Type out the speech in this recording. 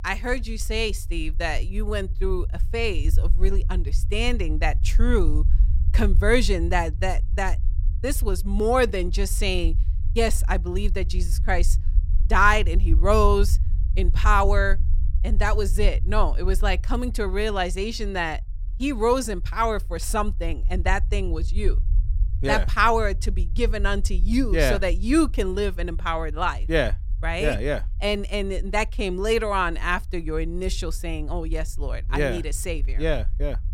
i heard you say steve that you went through a phase of really understanding that true conversion that that that this was more than just saying yes i believe that jesus christ died and he rose in power and that was it no it was like coming to a realization that he rose in power for something and that thing was you yeah. that power to be given unto you yeah. so that you can live an empowered life yeah right yeah yeah and and that came later on after your initial saying oh yes lord yeah. i need a savior yeah yeah